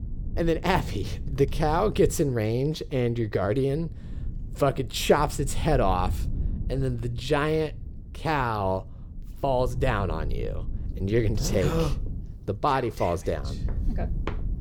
And then Abby, the cow gets in range, and your guardian fucking chops its head off. And then the giant cow falls down on you, and you're gonna take the body damage. falls down.